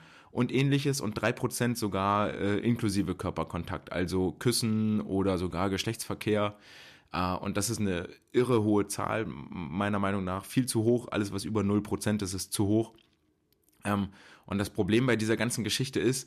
und ähnliches. Und 3% sogar äh, inklusive Körperkontakt, also Küssen oder sogar Geschlechtsverkehr. Äh, und das ist eine irre hohe Zahl, meiner Meinung nach viel zu hoch. Alles, was über 0% ist, ist zu hoch. Ähm, und das Problem bei dieser ganzen Geschichte ist,